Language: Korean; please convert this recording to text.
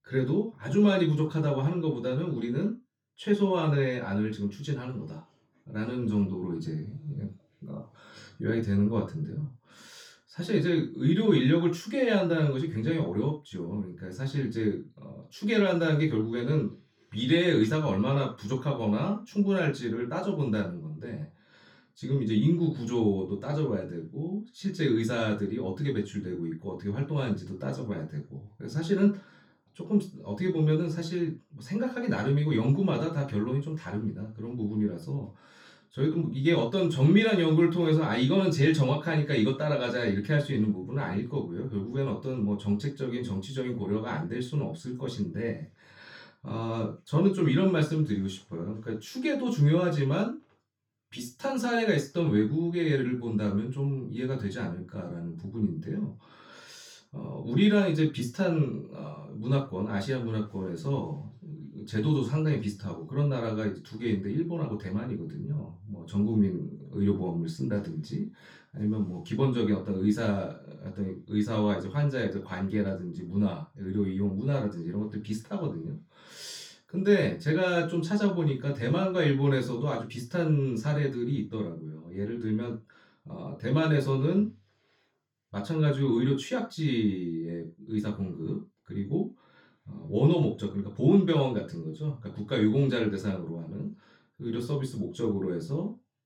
그래도 아주 많이 부족하다고 하는 것보다는 우리는 최소한의 안을 지금 추진하는 거다라는 정도로 이제 어, 요약이 되는 것 같은데요. 사실 이제 의료 인력을 추계해야 한다는 것이 굉장히 어렵죠. 그러니까 사실 이제 어, 추계를 한다는 게 결국에는 미래의 의사가 얼마나 부족하거나 충분할지를 따져본다는 건데 지금 이제 인구 구조도 따져봐야 되고 실제 의사들이 어떻게 배출되고 있고 어떻게 활동하는지도 따져봐야 되고 그래서 사실은 조금 어떻게 보면은 사실 뭐 생각하기 나름이고 연구마다 다 결론이 좀 다릅니다. 그런 부분이라서 저희도 뭐 이게 어떤 정밀한 연구를 통해서 아 이거는 제일 정확하니까 이거 따라가자 이렇게 할수 있는 부분은 아닐 거고요 결국엔 어떤 뭐 정책적인 정치적인 고려가 안될 수는 없을 것인데 어~ 저는 좀 이런 말씀드리고 싶어요 그니까 러 추계도 중요하지만 비슷한 사례가 있었던 외국의 예를 본다면 좀 이해가 되지 않을까라는 부분인데요. 어~ 우리랑 이제 비슷한 어~ 문화권 아시아 문화권에서 제도도 상당히 비슷하고 그런 나라가 이제 두 개인데 일본하고 대만이거든요 뭐~ 전 국민 의료 보험을 쓴다든지 아니면 뭐~ 기본적인 어떤 의사 어떤 의사와 이제 환자의 관계라든지 문화 의료 이용 문화라든지 이런 것들이 비슷하거든요 근데 제가 좀 찾아보니까 대만과 일본에서도 아주 비슷한 사례들이 있더라고요 예를 들면 어~ 대만에서는 마찬가지로 의료 취약지의 의사 공급 그리고 원어목적 그러니까 보훈병원 같은 거죠. 그러니까 국가 유공자를 대상으로 하는 의료 서비스 목적으로 해서